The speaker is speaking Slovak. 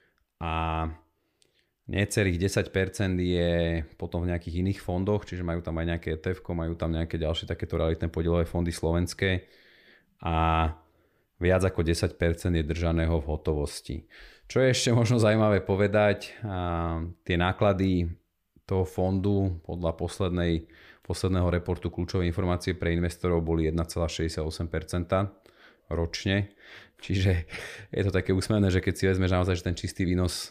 a necelých 10% je potom v nejakých iných fondoch, čiže majú tam aj nejaké TFK, majú tam nejaké ďalšie takéto realitné podielové fondy slovenské a viac ako 10% je držaného v hotovosti. Čo je ešte možno zaujímavé povedať, tie náklady toho fondu podľa poslednej, posledného reportu kľúčovej informácie pre investorov boli 1,68% ročne. Čiže je to také úsmevné, že keď si vezmeš naozaj, že ten čistý výnos